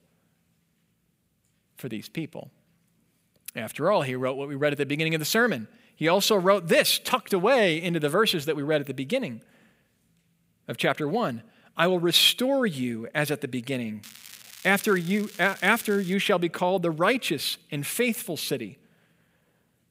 for these people. After all, he wrote what we read at the beginning of the sermon. He also wrote this tucked away into the verses that we read at the beginning of chapter one I will restore you as at the beginning, after you, after you shall be called the righteous and faithful city.